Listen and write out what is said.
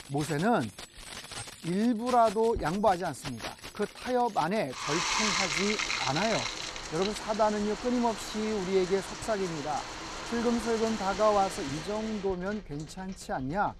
모세는 일부라도 양보하지 않습니다. 그 타협 안에 절충하지 않아요. 여러분 사단은요 끊임없이 우리에게 속삭입니다. 슬금슬금 다가와서 이 정도면 괜찮지 않냐?